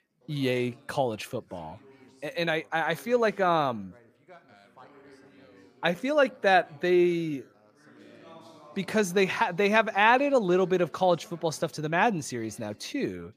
EA College Football, and I I feel like um I feel like that they because they ha- they have added a little bit of college football stuff to the Madden series now too,